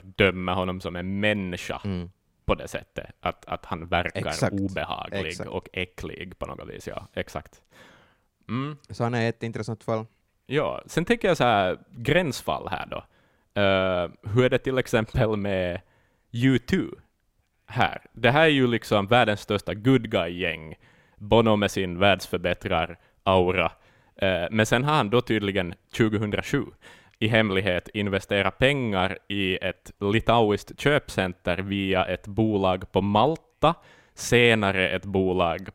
dömer honom som en människa mm. på det sättet. Att, att han verkar Exakt. obehaglig Exakt. och äcklig på något vis, ja. Exakt. Mm. Så han är ett intressant fall. Ja, Sen tänker jag så här, gränsfall här då. Uh, hur är det till exempel med U2? Här. Det här är ju liksom världens största good guy-gäng, Bono med sin världsförbättrar-aura. Uh, men sen har han då tydligen 2007 i hemlighet investerat pengar i ett litauiskt köpcenter via ett bolag på Malta, senare ett bolag